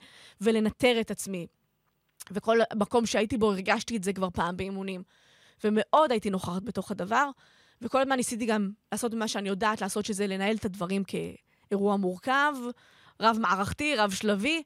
ולנטר את עצמי. וכל מקום שהייתי בו הרגשתי את זה כבר פעם באימונים, ומאוד הייתי נוכחת בתוך הדבר. וכל הזמן ניסיתי גם לעשות מה שאני יודעת לעשות, שזה לנהל את הדברים כאירוע מורכב, רב-מערכתי, רב-שלבי.